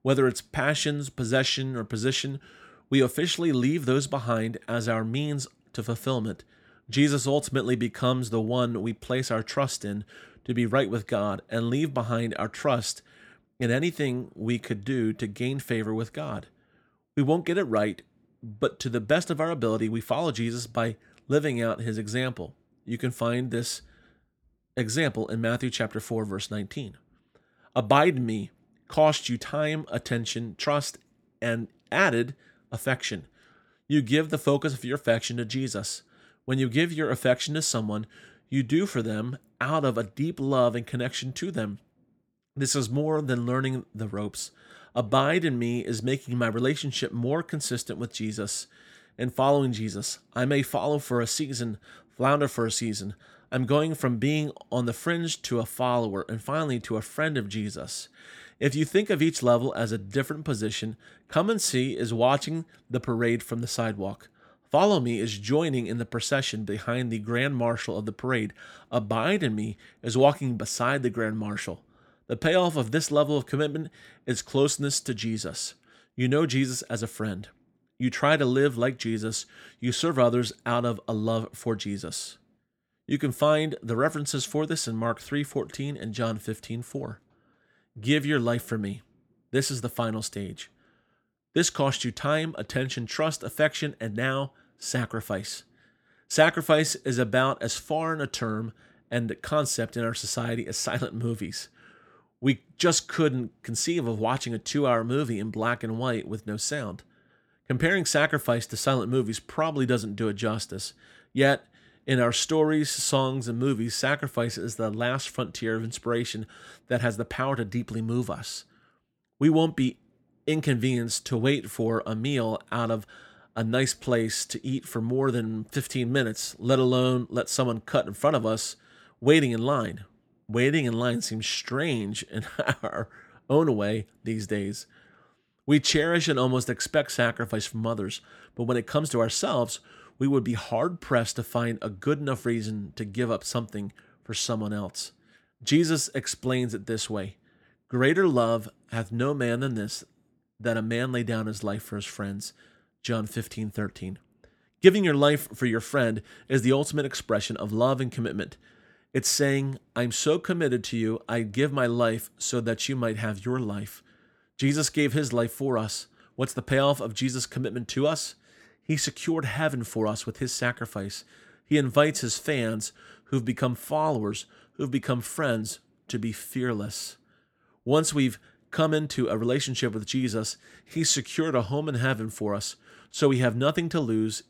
whether it's passions possession or position we officially leave those behind as our means to fulfillment jesus ultimately becomes the one we place our trust in to be right with god and leave behind our trust in anything we could do to gain favor with god we won't get it right but to the best of our ability we follow jesus by living out his example you can find this example in matthew chapter 4 verse 19 abide in me cost you time attention trust and added affection you give the focus of your affection to jesus when you give your affection to someone, you do for them out of a deep love and connection to them. This is more than learning the ropes. Abide in me is making my relationship more consistent with Jesus and following Jesus. I may follow for a season, flounder for a season. I'm going from being on the fringe to a follower and finally to a friend of Jesus. If you think of each level as a different position, come and see is watching the parade from the sidewalk follow me is joining in the procession behind the grand marshal of the parade abide in me is walking beside the grand marshal the payoff of this level of commitment is closeness to jesus you know jesus as a friend you try to live like jesus you serve others out of a love for jesus. you can find the references for this in mark 3 14 and john 15 4 give your life for me this is the final stage this costs you time attention trust affection and now. Sacrifice, sacrifice is about as far in a term and a concept in our society as silent movies. We just couldn't conceive of watching a two-hour movie in black and white with no sound. Comparing sacrifice to silent movies probably doesn't do it justice. Yet in our stories, songs, and movies, sacrifice is the last frontier of inspiration that has the power to deeply move us. We won't be inconvenienced to wait for a meal out of. A nice place to eat for more than 15 minutes, let alone let someone cut in front of us, waiting in line. Waiting in line seems strange in our own way these days. We cherish and almost expect sacrifice from others, but when it comes to ourselves, we would be hard pressed to find a good enough reason to give up something for someone else. Jesus explains it this way Greater love hath no man than this, that a man lay down his life for his friends. John 15, 13. Giving your life for your friend is the ultimate expression of love and commitment. It's saying, I'm so committed to you, I give my life so that you might have your life. Jesus gave his life for us. What's the payoff of Jesus' commitment to us? He secured heaven for us with his sacrifice. He invites his fans, who've become followers, who've become friends, to be fearless. Once we've Come into a relationship with Jesus, He secured a home in heaven for us, so we have nothing to lose